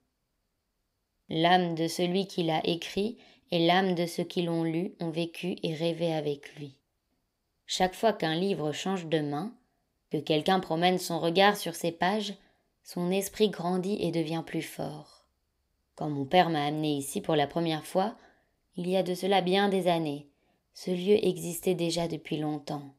L'âme de celui qui l'a écrit et l'âme de ceux qui l'ont lu ont vécu et rêvé avec lui. Chaque fois qu'un livre change de main, que quelqu'un promène son regard sur ses pages, son esprit grandit et devient plus fort. Quand mon père m'a amené ici pour la première fois, il y a de cela bien des années, ce lieu existait déjà depuis longtemps.